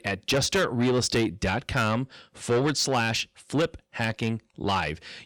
at juststartrealestate.com forward slash flip Hacking Live.